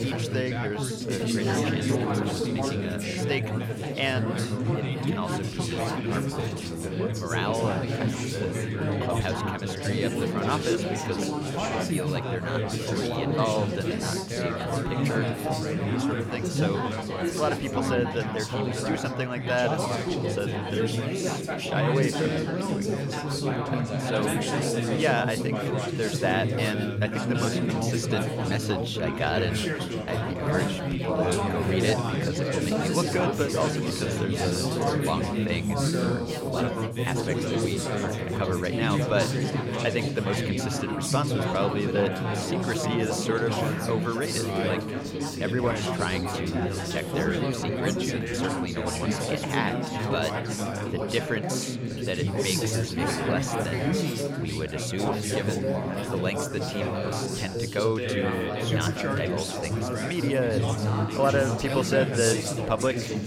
each thing there's a greater chance that someone's making a, a mistake and it can also be harmful to morale and kind of the the clubhouse chemistry of the front office because people feel like they're not fully involved and they're not seeing the whole picture and and that sort of thing so a lot of people said that their teams do something like that, and a lot of people said that their teams shy away from doing something like that. So yeah, I think there's that. And I think the most consistent message I got, and I encourage people to go read it because it will make me look good, but also because there's a it's a long thing and there are a lot of aspects that we aren't gonna cover right now. But I think the most consistent response was probably that secrecy is sort of overrated. Like Everyone is trying to protect their secrets, and certainly no one wants to get hacked. But the difference that it makes is maybe less than we would assume, given the lengths that teams tend to go to not divulge things to the media. And a lot of people said that the public